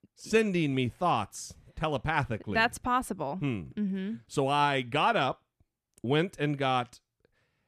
sending me thoughts telepathically. That's possible. Hmm. Mm-hmm. So I got up, went and got